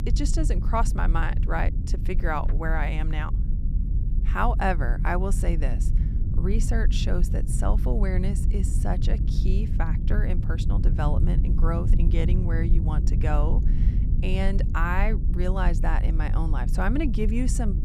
it just doesn't cross my mind, right? To figure out where I am now however i will say this research shows that self-awareness is such a key factor in personal development and growth and getting where you want to go and i realized that in my own life so i'm going to give you some